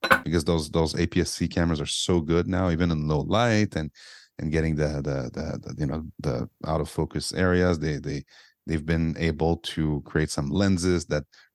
because those those APS-C cameras are so good now even in low light and, and getting the the, the the you know the out of focus areas they they they've been able to create some lenses that